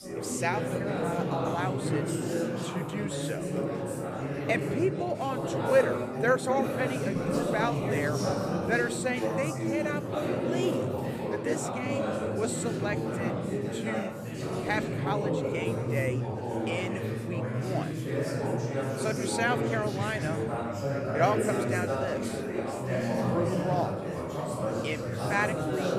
if South Carolina allows it to do so. And people on Twitter, there's already a group out there. That are saying that they cannot believe that this game was selected to have college game day in week one. So, if you're South Carolina, it all comes down to this prove them wrong, emphatically